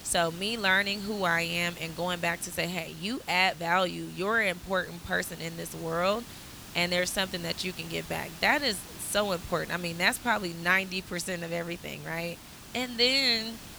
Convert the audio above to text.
So me learning who I am and going back to say hey, you add value. You're an important person in this world and there's something that you can give back. That is so important. I mean, that's probably 90% of everything, right? And then